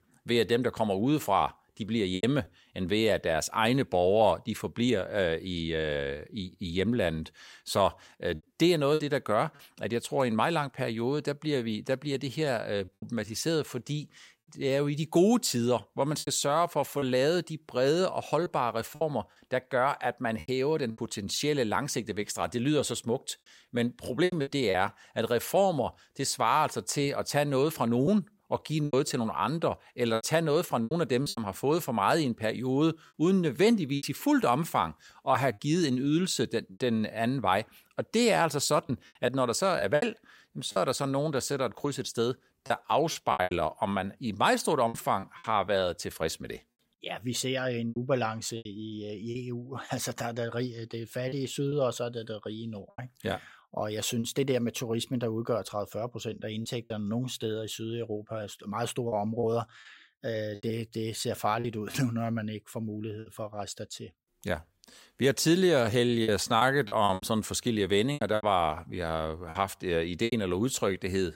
ved, at dem, der kommer udefra, de bliver hjemme, end ved at deres egne borgere de forbliver øh, i, øh, i, i hjemlandet. Så øh, det er noget af det, der gør, at jeg tror, at i en meget lang periode, der bliver, vi, der bliver det her øh, problematiseret, fordi det er jo i de gode tider, hvor man skal sørge for at få lavet de brede og holdbare reformer, der gør, at man hæver den potentielle langsigtede vækst. Det lyder så smukt, men problemet det er, at reformer, det svarer altså til at tage noget fra nogen og give noget til nogle andre, eller tage noget fra nogle af dem, som har fået for meget i en periode, uden nødvendigvis i fuldt omfang at have givet en ydelse den, den anden vej. Og det er altså sådan, at når der så er valg, så er der så nogen, der sætter et kryds et sted, der afspejler, om man i meget stort omfang har været tilfreds med det. Ja, vi ser en ubalance i EU. Altså der er det fattige syd, og så er der det rige nord. Ikke? Ja. Og jeg synes, det der med turismen, der udgør 30-40 procent af indtægterne nogle steder i Sydeuropa, meget store områder, det, det ser farligt ud, nu, når man ikke får mulighed for at rejse der til. Ja. Vi har tidligere Helge, snakket om sådan forskellige vendinger. Der var, vi har haft ideen eller udtrykket